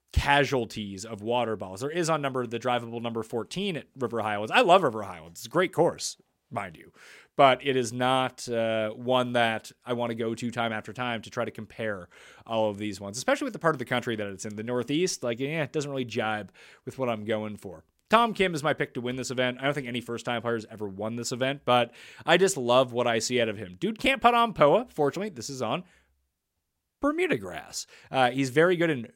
Casualties of water balls. There is on number the drivable number 14 at River Highlands. I love River Highlands, it's a great course, mind you, but it is not uh, one that I want to go to time after time to try to compare all of these ones, especially with the part of the country that it's in the Northeast. Like, yeah, it doesn't really jibe with what I'm going for. Tom Kim is my pick to win this event. I don't think any first time players ever won this event, but I just love what I see out of him. Dude can't put on Poa. Fortunately, this is on. Bermuda grass. Uh, He's very good in